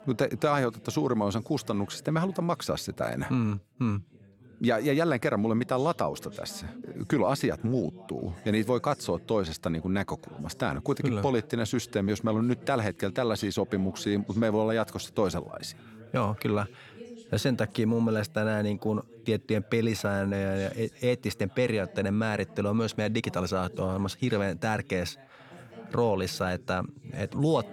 kun te, te aiheutatte suurimman osan kustannuksista, ei me haluta maksaa sitä enää. Hmm, hmm. Ja, ja jälleen kerran, mulla ei ole mitään latausta tässä. Kyllä asiat muuttuu ja niitä voi katsoa toisesta niin kuin näkökulmasta. Tämä on kuitenkin kyllä. poliittinen systeemi, jos meillä on nyt tällä hetkellä tällaisia sopimuksia, mutta me ei voi olla jatkossa toisenlaisia. Joo, kyllä. Ja sen takia mun mielestä nämä niin kuin, tiettyjen pelisäännöjen ja e- eettisten periaatteiden määrittely on myös meidän digitalisaatioon hirveän tärkeässä roolissa. Että, että